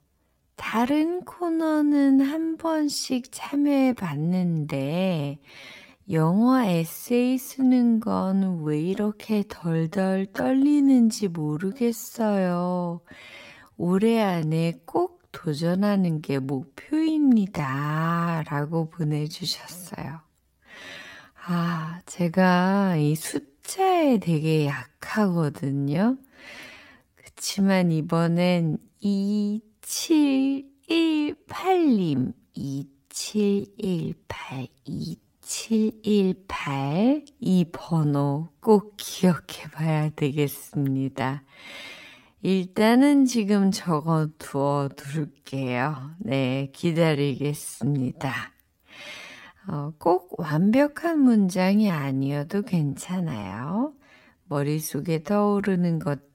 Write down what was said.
다른 코너는 한 번씩 참여해 봤는데, 영어 에세이 쓰는 건왜 이렇게 덜덜 떨리는지 모르겠어요. 올해 안에 꼭 도전하는 게 목표입니다. 라고 보내주셨어요. 아, 제가 이 숫자에 되게 약하거든요. 그치만 이번엔 2718님, 2718, 2718. 이 번호 꼭 기억해 봐야 되겠습니다. 일단은 지금 적어 두어 둘게요. 네, 기다리겠습니다. 꼭 완벽한 문장이 아니어도 괜찮아요. 머릿속에 떠오르는